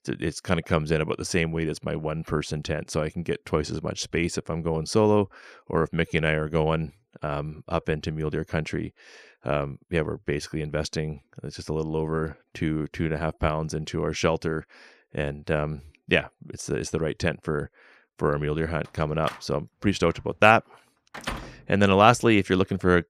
it kind of comes in about the same weight as my one-person tent so I can get twice as much space if I'm going solo or if Mickey and I are going um up into mule deer country um yeah we're basically investing it's just a little over two two and a half pounds into our shelter and um yeah it's, it's the right tent for for our mule deer hunt coming up so I'm pretty stoked about that and then lastly, if you're looking for a